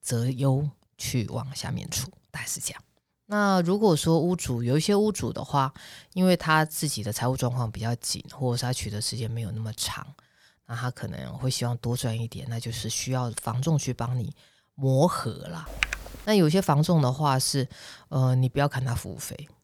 择优去往下面出，大概是这样。那如果说屋主有一些屋主的话，因为他自己的财务状况比较紧，或者是他取的时间没有那么长，那他可能会希望多赚一点，那就是需要房仲去帮你磨合了。那有些房仲的话是，呃，你不要看他服务费